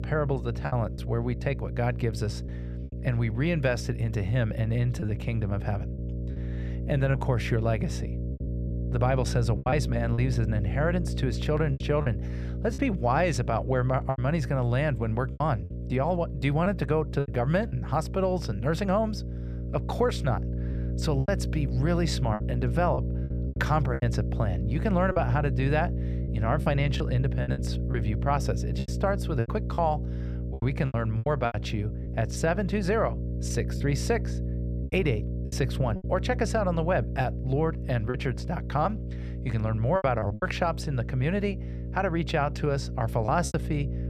parable of the talents where we take what God gives us and we reinvest it into Him and into the kingdom of heaven. And then, of course, your legacy. The Bible says a wise man leaves an inheritance to his children's children. Let's be wise about where our money's going to land when we're gone. Do you all want do you want it to go to the government and hospitals and nursing homes? Of course not. So let's be really smart and develop a comprehensive plan. You can learn about how to do that in our financial independence review process. It just starts with a quick call where we can learn more about you at 720-636-88 Or check us out on the web at lordandrichards.com. You can learn more about our workshops in the community, how to reach out to us, our philosophy,